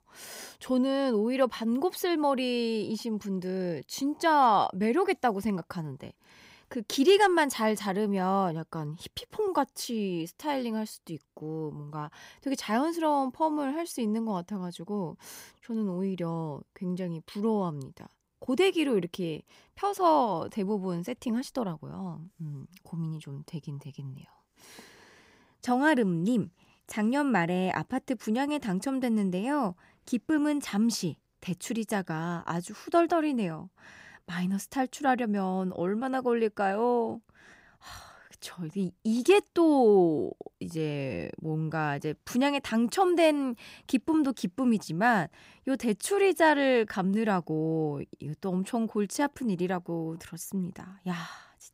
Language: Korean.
저는 오히려 반곱슬 머리이신 분들 진짜 매력있다고 생각하는데 그 길이감만 잘 자르면 약간 히피 펌 같이 스타일링할 수도 있고 뭔가 되게 자연스러운 펌을 할수 있는 것 같아가지고 저는 오히려 굉장히 부러워합니다. 고데기로 이렇게 펴서 대부분 세팅하시더라고요. 음, 고민이 좀 되긴 되겠네요. 정아름님, 작년 말에 아파트 분양에 당첨됐는데요. 기쁨은 잠시. 대출이자가 아주 후덜덜이네요. 마이너스 탈출하려면 얼마나 걸릴까요? 아, 저죠 이게 또, 이제, 뭔가, 이제, 분양에 당첨된 기쁨도 기쁨이지만, 요 대출이자를 갚느라고, 이것도 엄청 골치 아픈 일이라고 들었습니다. 야